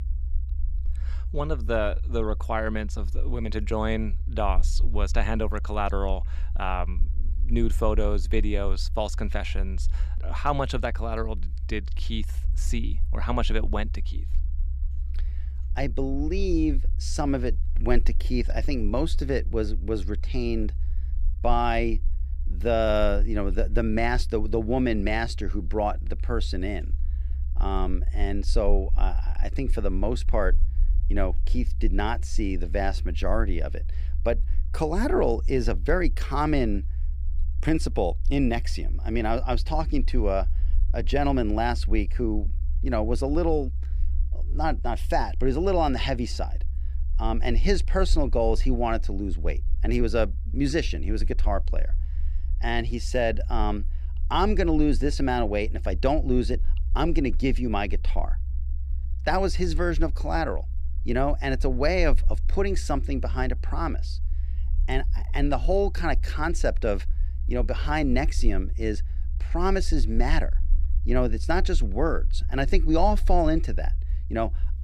one of the, the requirements of the women to join dos was to hand over collateral um, nude photos videos false confessions how much of that collateral did keith see or how much of it went to keith I believe some of it went to Keith. I think most of it was was retained by the you know the the the the woman master who brought the person in, um, and so uh, I think for the most part, you know Keith did not see the vast majority of it. But collateral is a very common principle in Nexium. I mean, I, I was talking to a a gentleman last week who you know was a little. Not not fat, but he's a little on the heavy side, Um, and his personal goal is he wanted to lose weight. and He was a musician, he was a guitar player, and he said, um, "I'm going to lose this amount of weight, and if I don't lose it, I'm going to give you my guitar." That was his version of collateral, you know, and it's a way of of putting something behind a promise, and and the whole kind of concept of, you know, behind Nexium is promises matter, you know, it's not just words, and I think we all fall into that. You know,